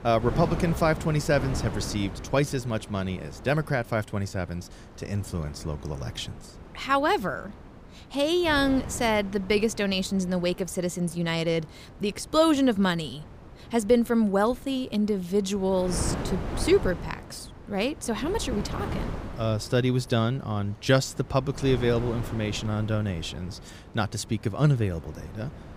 uh, Republican 527s have received twice as much money as Democrat 527s to influence local elections. However, hey young said the biggest donations in the wake of citizens united the explosion of money has been from wealthy individuals to super pacs right so how much are we talking. a study was done on just the publicly available information on donations not to speak of unavailable data